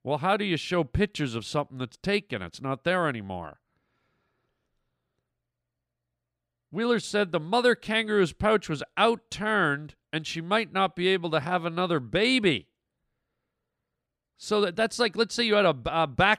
Well, how do you show pictures of something that's taken? It's not there anymore. Wheeler said the mother kangaroo's pouch was outturned and she might not be able to have another baby. So that, that's like, let's say you had a, a